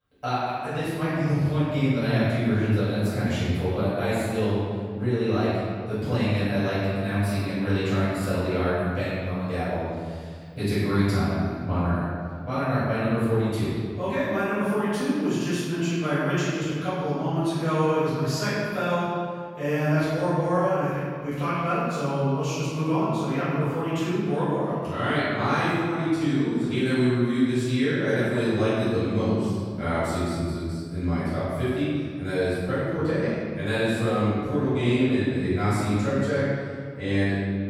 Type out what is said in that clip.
Uh, this might be the one game that I have two versions of, and it. it's kind of shameful, but I still really like playing it. I like announcing and really trying to sell the art and banging on the gavel. It's a great time. Modern art. Modern art. My number forty-two. Okay, my number forty-two was just mentioned by Richie just a couple of moments ago. It is my second Feld and that's bora bora and i think we've talked about it so let's just move on so yeah number 42 bora bora all right my 42 is a game that we reviewed this year i definitely liked it the most obviously since it's in my top 50 and that is preda porte and that is from portal game and ignacy Trebuchek. and